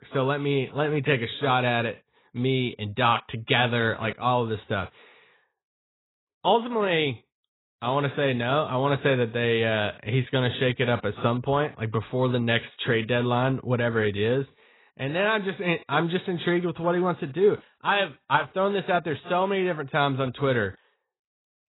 so let me let me take a shot at it me and doc together like all of this stuff ultimately i want to say no i want to say that they uh he's going to shake it up at some point like before the next trade deadline whatever it is and then i'm just i'm just intrigued with what he wants to do i've i've thrown this out there so many different times on twitter